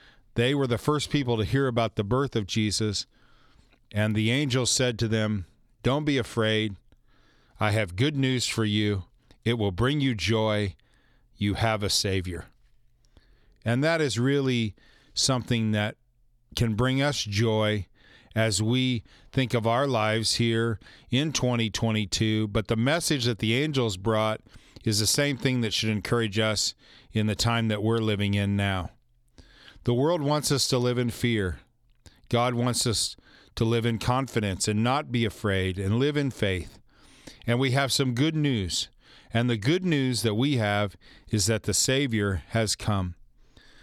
They were the first people to hear about the birth of Jesus. And the angel said to them, Don't be afraid. I have good news for you. It will bring you joy. You have a Savior. And that is really something that can bring us joy as we think of our lives here. In 2022, but the message that the angels brought is the same thing that should encourage us in the time that we're living in now. The world wants us to live in fear, God wants us to live in confidence and not be afraid and live in faith. And we have some good news, and the good news that we have is that the Savior has come.